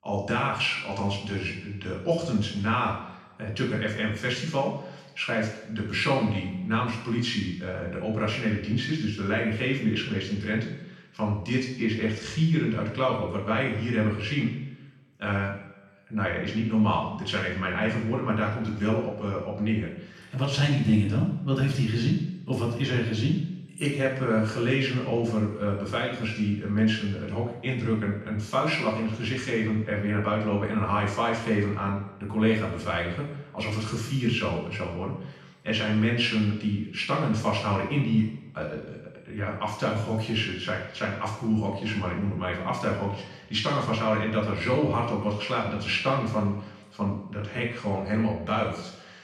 al daags, althans de, de ochtend na uh, Tucker FM Festival, schrijft de persoon die namens de politie uh, de operationele dienst is, dus de leidinggevende is geweest in Drenthe, van dit is echt gierend uit de klauw gelopen. Wat wij hier hebben gezien, uh, nou ja, is niet normaal. Dit zijn even mijn eigen woorden, maar daar komt het wel op, uh, op neer. En wat zijn die dingen dan? Wat heeft hij gezien? Of wat is er gezien? Ik heb gelezen over beveiligers die mensen het hok indrukken, een vuistslag in het gezicht geven, er weer naar buiten lopen en een high-five geven aan de collega-beveiliger. Alsof het gevierd zou worden. Er zijn mensen die stangen vasthouden in die uh, ja, aftuighokjes. Het zijn, het zijn afkoelhokjes, maar ik noem het maar even aftuighokjes. Die stangen vasthouden en dat er zo hard op wordt geslagen dat de stang van, van dat hek gewoon helemaal buigt.